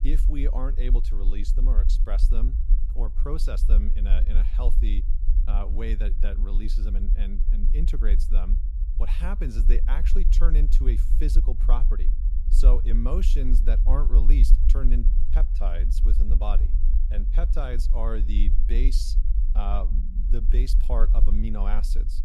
if we aren't able to release them or express them or process them in a, in a healthy uh, way that, that releases them and, and, and integrates them what happens is they actually turn into a physical property so emotions that aren't released turn into peptides within the body and peptides are the base, uh, the base part of amino acids